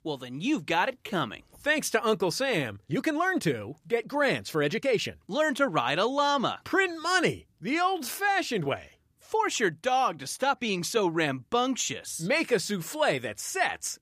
Well, then you've got it coming. Thanks to Uncle Sam, you can learn to get grants for education, learn to ride a llama, print money the old fashioned way. Force your dog to stop being so rambunctious. Make a souffle that sets